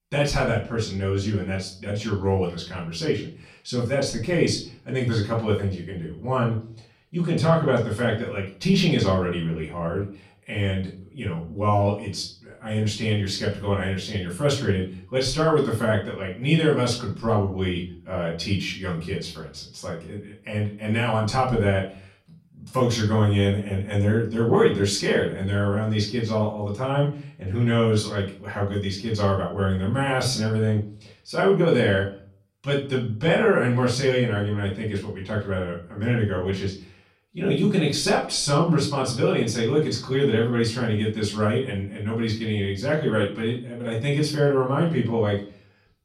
that's how that person knows you and that's that's your role in this conversation so if that's the case I think there's a couple of things you can do one you can talk about the fact that like teaching is already really hard and you know while it's I understand you're skeptical and I understand you're frustrated let's start with the fact that like neither of us could probably uh, teach young kids for instance like it, and and now on top of that, Folks are going in and, and they're they're worried they're scared and they're around these kids all, all the time and who knows like how good these kids are about wearing their masks and everything so I would go there, but the better and more salient argument I think is what we talked about a, a minute ago, which is you know you can accept some responsibility and say look it 's clear that everybody's trying to get this right and, and nobody's getting it exactly right but it, but I think it's fair to remind people like